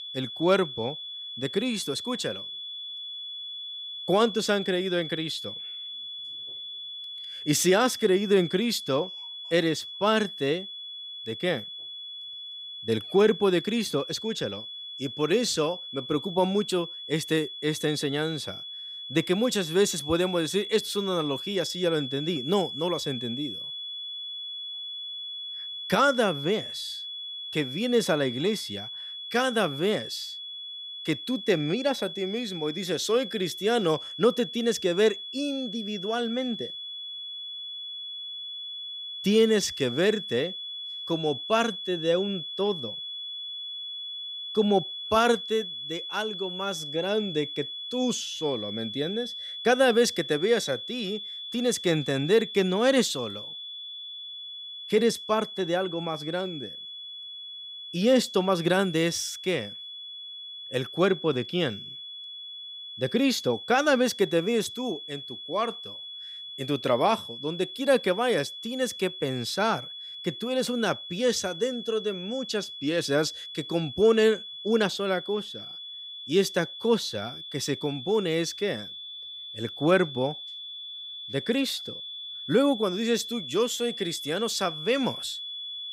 el cuerpo de Cristo. Escúchalo. ¿Cuántos han creído en Cristo? Y si has creído en Cristo, eres parte de qué? Del cuerpo de Cristo. Escúchalo. Y por eso me preocupa mucho este, esta enseñanza. De que muchas veces podemos decir, esto es una analogía, así ya lo entendí. No, no lo has entendido. Cada vez que vienes a la iglesia, cada vez que tú te miras a ti mismo y dices, soy cristiano, no te tienes que ver individualmente. Tienes que verte como parte de un todo como parte de algo más grande que tú solo, ¿me entiendes? Cada vez que te veas a ti, tienes que entender que no eres solo, que eres parte de algo más grande. ¿Y esto más grande es qué? El cuerpo de quién? De Cristo. Cada vez que te veas tú en tu cuarto, en tu trabajo, donde quiera que vayas, tienes que pensar que tú eres una pieza dentro de muchas piezas que componen una sola cosa y esta cosa que se compone es que el cuerpo de Cristo luego cuando dices tú yo soy cristiano sabemos